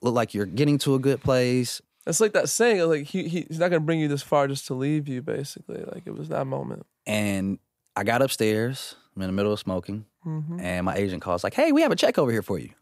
look like you're getting to a good place." It's like that saying, like, he, he, he's not going to bring you this far just to leave you, basically. Like, it was that moment. And I got upstairs. I'm in the middle of smoking. Mm-hmm. And my agent calls like, hey, we have a check over here for you.